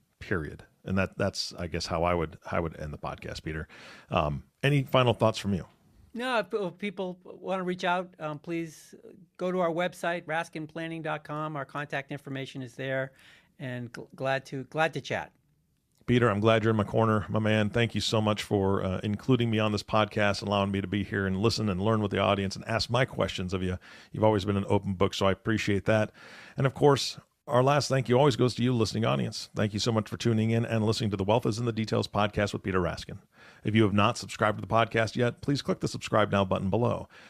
period. And that, that's, I guess how I would, how I would end the podcast, Peter. Um, any final thoughts from you? No, if people want to reach out, um, please go to our website raskinplanning.com. Our contact information is there, and glad to glad to chat. Peter, I'm glad you're in my corner, my man. Thank you so much for uh, including me on this podcast, allowing me to be here and listen and learn with the audience, and ask my questions of you. You've always been an open book, so I appreciate that. And of course, our last thank you always goes to you, listening audience. Thank you so much for tuning in and listening to the Wealth Is in the Details podcast with Peter Raskin. If you have not subscribed to the podcast yet, please click the subscribe now button below.